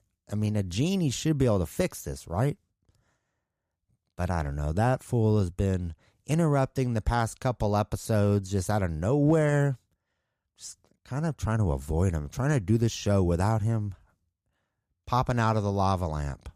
I mean, a genie should be able to fix this, right? But I don't know. That fool has been. Interrupting the past couple episodes just out of nowhere, just kind of trying to avoid him, trying to do the show without him popping out of the lava lamp.